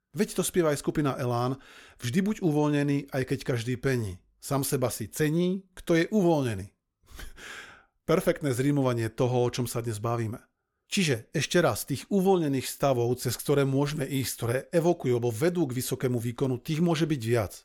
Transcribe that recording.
Veď to spieva aj skupina Elán, vždy buď uvoľnený, aj keď každý pení. Sam seba si cení, kto je uvoľnený. Perfektné zrímovanie toho, o čom sa dnes bavíme. Čiže ešte raz, tých uvoľnených stavov, cez ktoré môžeme ísť, ktoré evokujú alebo vedú k vysokému výkonu, tých môže byť viac.